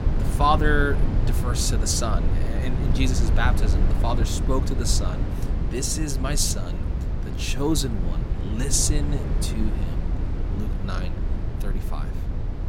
The Father defers to the Son. And in Jesus' baptism, the Father spoke to the Son. This is my Son, the chosen one. Listen to him. Luke 9, 35.